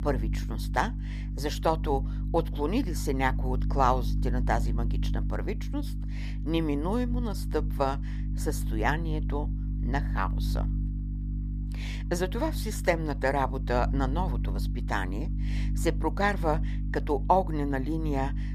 първичността, защото отклонили се някои от клаузите на тази магична първичност, неминуемо настъпва състоянието на хаоса. Затова в системната работа на новото възпитание се прокарва като огнена линия